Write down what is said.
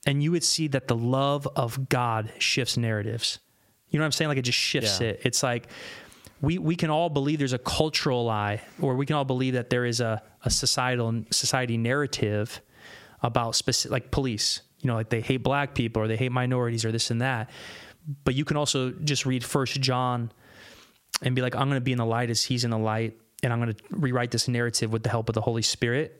And you would see that the love of God shifts narratives. You know what I'm saying? Like it just shifts yeah. it. It's like we, we can all believe there's a cultural lie, or we can all believe that there is a, a societal society narrative about specific, like police. You know, like they hate black people or they hate minorities or this and that. But you can also just read first John and be like, I'm gonna be in the light as he's in the light, and I'm gonna rewrite this narrative with the help of the Holy Spirit.